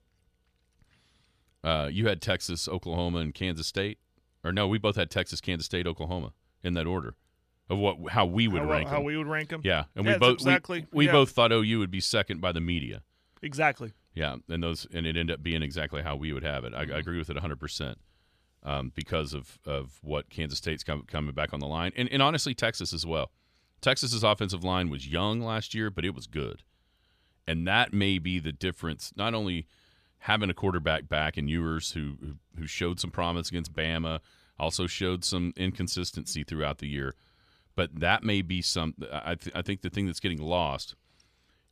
you had Texas, Oklahoma, and Kansas State, or no, we both had Texas, Kansas State, Oklahoma in that order of what how we would how, rank them. How him. we would rank them? Yeah. And yeah, we both exactly. we, we yeah. both thought OU would be second by the media. Exactly. Yeah. And those and it ended up being exactly how we would have it. I, mm-hmm. I agree with it 100% um, because of, of what Kansas State's come, coming back on the line and, and honestly Texas as well. Texas's offensive line was young last year, but it was good. And that may be the difference not only having a quarterback back and Ewers who who showed some promise against Bama also showed some inconsistency throughout the year. But that may be some. I, th- I think the thing that's getting lost